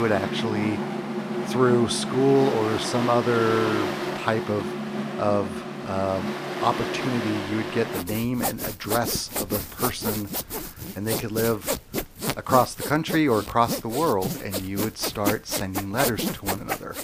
actually through school or some other type of of um, opportunity you would get the name and address of a person and they could live Across the country or across the world, and you would start sending letters to one another,